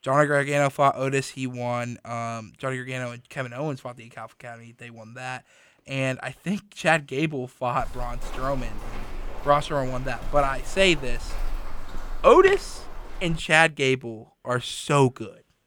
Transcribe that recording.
Johnny Gargano fought Otis. He won. Um, Johnny Gargano and Kevin Owens fought the ECAF Academy. They won that, and I think Chad Gable fought Braun Strowman, and Braun Strowman won that. But I say this, Otis and Chad Gable are so good.